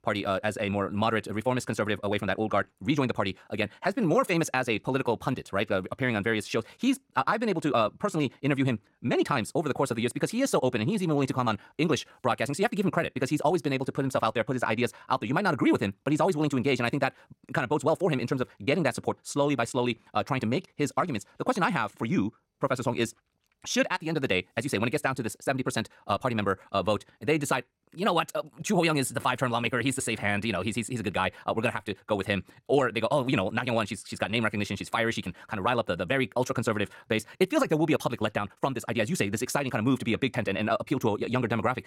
Party uh, as a more moderate, reformist conservative away from that old guard. Rejoined the party again, has been more famous as a political pundit, right? Uh, appearing on various shows, he's. I've been able to uh, personally interview him many times over the course of the years because he is so open and he's even willing to come on English broadcasting. So you have to give him credit because he's always been able to put himself out there, put his ideas out there. You might not agree with him, but he's always willing to engage. And I think that kind of bodes well for him in terms of getting that support slowly by slowly, uh, trying to make his arguments. The question I have for you, Professor Song, is. Should at the end of the day, as you say, when it gets down to this seventy percent uh, party member uh, vote, they decide. You know what? Uh, Chu Ho Young is the five-term lawmaker. He's the safe hand. You know, he's he's he's a good guy. Uh, we're gonna have to go with him. Or they go, oh, you know, Na Young One, She's she's got name recognition. She's fiery. She can kind of rile up the, the very ultra conservative base. It feels like there will be a public letdown from this idea, as you say, this exciting kind of move to be a big tent and, and uh, appeal to a younger demographic.